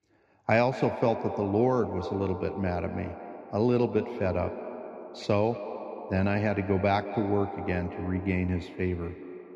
I also felt that the Lord was a little bit mad at me, a little bit fed up. So then I had to go back to work again to regain his favor.